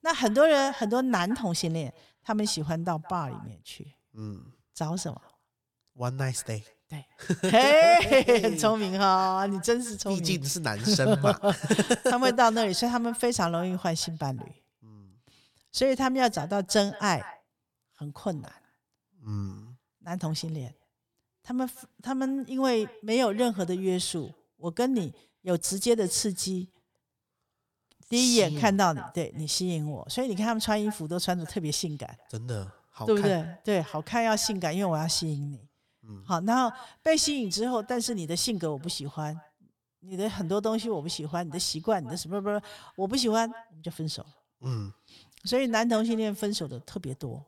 那很多人很多男同性恋，他们喜欢到 bar 里面去。嗯，找什么？One nice day。对，嘿,嘿，很聪明哈、哦，你真是聪明。毕竟是男生嘛，他们到那里，所以他们非常容易换新伴侣。嗯，所以他们要找到真爱很困难。嗯，男同性恋，他们他们因为没有任何的约束，我跟你有直接的刺激。第一眼看到你，对你吸引我，所以你看他们穿衣服都穿的特别性感，真的好看，对不对？对，好看要性感，因为我要吸引你。嗯，好，然后被吸引之后，但是你的性格我不喜欢，你的很多东西我不喜欢，你的习惯你的什么什么我不喜欢，我们就分手了。嗯，所以男同性恋分手的特别多